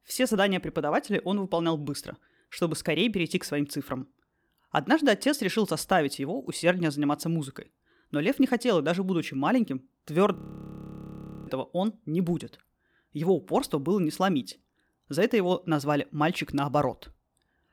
Все задания преподавателей он выполнял быстро, чтобы скорее перейти к своим цифрам. Однажды отец решил заставить его усерднее заниматься музыкой. Но Лев не хотел, и даже будучи маленьким, твердо этого он не будет. Его упорство было не сломить. За это его назвали «мальчик наоборот».